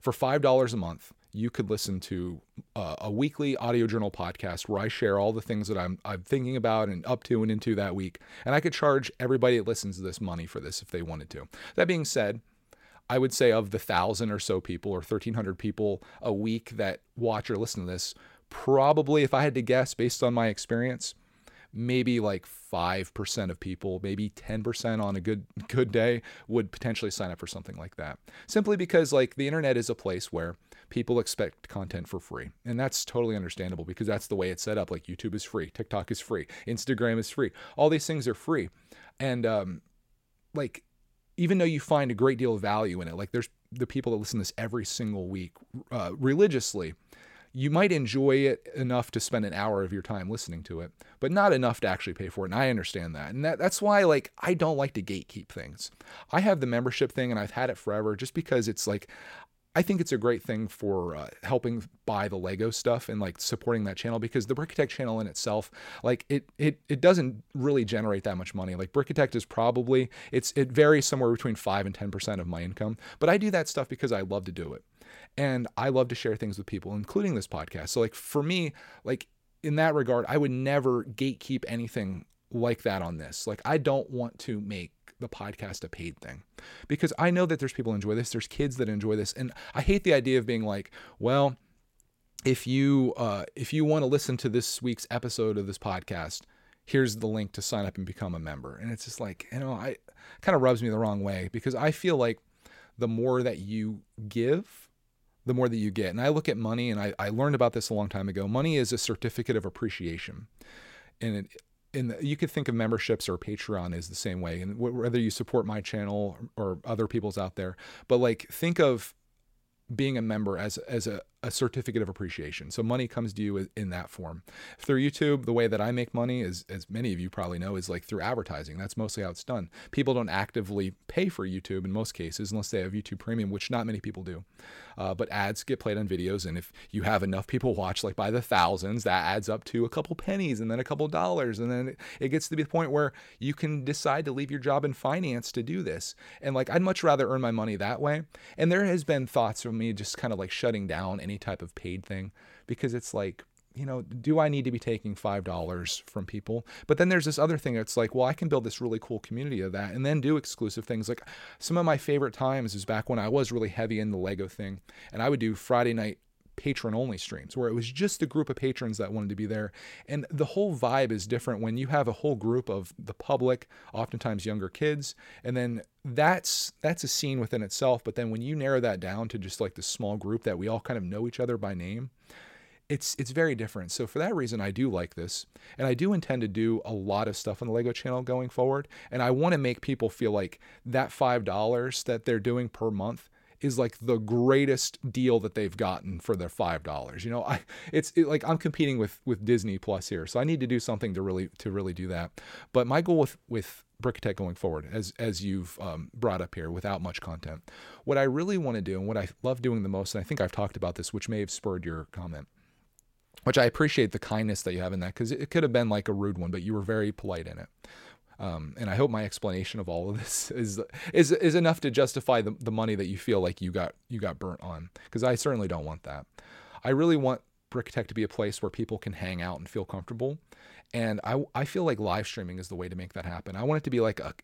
for $5 a month. You could listen to uh, a weekly audio journal podcast where I share all the things that I'm, I'm thinking about and up to and into that week. And I could charge everybody that listens to this money for this if they wanted to. That being said, I would say, of the thousand or so people or 1,300 people a week that watch or listen to this, probably if I had to guess based on my experience, maybe like five percent of people, maybe ten percent on a good good day would potentially sign up for something like that. Simply because like the internet is a place where people expect content for free. And that's totally understandable because that's the way it's set up. Like YouTube is free, TikTok is free, Instagram is free. All these things are free. And um like even though you find a great deal of value in it, like there's the people that listen to this every single week, uh religiously you might enjoy it enough to spend an hour of your time listening to it but not enough to actually pay for it and i understand that and that, that's why like i don't like to gatekeep things i have the membership thing and i've had it forever just because it's like i think it's a great thing for uh, helping buy the lego stuff and like supporting that channel because the brickitech channel in itself like it, it it doesn't really generate that much money like brickitech is probably it's it varies somewhere between 5 and 10% of my income but i do that stuff because i love to do it and i love to share things with people including this podcast so like for me like in that regard i would never gatekeep anything like that on this like i don't want to make the podcast a paid thing, because I know that there's people that enjoy this. There's kids that enjoy this, and I hate the idea of being like, well, if you uh, if you want to listen to this week's episode of this podcast, here's the link to sign up and become a member. And it's just like you know, I kind of rubs me the wrong way because I feel like the more that you give, the more that you get. And I look at money, and I I learned about this a long time ago. Money is a certificate of appreciation, and it and you could think of memberships or patreon is the same way and wh- whether you support my channel or, or other people's out there but like think of being a member as as a A certificate of appreciation. So money comes to you in that form. Through YouTube, the way that I make money is, as many of you probably know, is like through advertising. That's mostly how it's done. People don't actively pay for YouTube in most cases, unless they have YouTube Premium, which not many people do. Uh, But ads get played on videos, and if you have enough people watch, like by the thousands, that adds up to a couple pennies, and then a couple dollars, and then it gets to the point where you can decide to leave your job in finance to do this. And like I'd much rather earn my money that way. And there has been thoughts of me just kind of like shutting down and. Any type of paid thing because it's like, you know, do I need to be taking $5 from people? But then there's this other thing that's like, well, I can build this really cool community of that and then do exclusive things. Like some of my favorite times is back when I was really heavy in the Lego thing and I would do Friday night patron only streams where it was just a group of patrons that wanted to be there and the whole vibe is different when you have a whole group of the public, oftentimes younger kids, and then that's that's a scene within itself but then when you narrow that down to just like the small group that we all kind of know each other by name, it's it's very different. So for that reason I do like this. And I do intend to do a lot of stuff on the Lego channel going forward and I want to make people feel like that $5 that they're doing per month is like the greatest deal that they've gotten for their $5. You know, I it's it, like I'm competing with with Disney Plus here. So I need to do something to really to really do that. But my goal with with Brick Tech going forward as as you've um, brought up here without much content. What I really want to do and what I love doing the most, and I think I've talked about this, which may have spurred your comment. Which I appreciate the kindness that you have in that cuz it, it could have been like a rude one, but you were very polite in it. Um, and i hope my explanation of all of this is is is enough to justify the the money that you feel like you got you got burnt on because i certainly don't want that i really want brick tech to be a place where people can hang out and feel comfortable and i i feel like live streaming is the way to make that happen I want it to be like a,